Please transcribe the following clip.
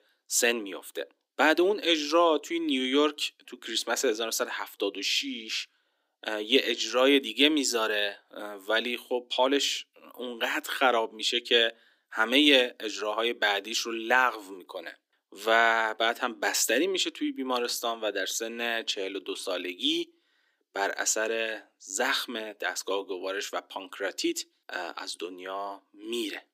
سن میفته بعد اون اجرا توی نیویورک تو کریسمس 1976 یه اجرای دیگه میذاره ولی خب حالش اونقدر خراب میشه که همه اجراهای بعدیش رو لغو میکنه و بعد هم بستری میشه توی بیمارستان و در سن 42 سالگی بر اثر زخم دستگاه گوارش و پانکراتیت از دنیا میره